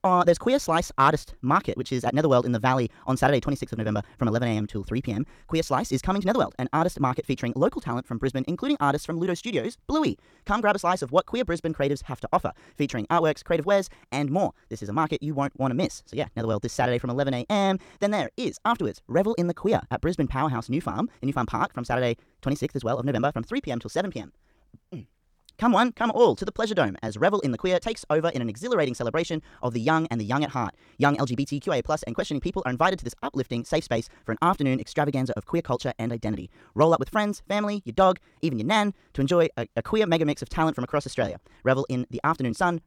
uh, there's queer slice artist market which is at netherworld in the valley on saturday 26th of november from 11am till 3pm queer slice is coming to netherworld an artist market featuring local talent from brisbane including artists from ludo studios bluey come grab a slice of what queer brisbane creatives have to offer featuring artworks creative wares and more this is a market you won't want to miss. So, yeah, Netherworld this Saturday from 11am. Then there is afterwards Revel in the Queer at Brisbane Powerhouse New Farm in New Farm Park from Saturday 26th as well of November from 3pm till 7pm. Mm. Come one, come all to the Pleasure Dome as Revel in the Queer takes over in an exhilarating celebration of the young and the young at heart. Young LGBTQIA and questioning people are invited to this uplifting safe space for an afternoon extravaganza of queer culture and identity. Roll up with friends, family, your dog, even your nan to enjoy a, a queer mega mix of talent from across Australia. Revel in the afternoon sun,